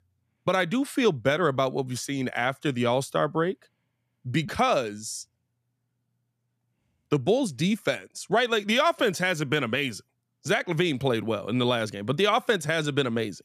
but I do feel better about what we've seen after the All Star break because the Bulls' defense, right? Like the offense hasn't been amazing. Zach Levine played well in the last game, but the offense hasn't been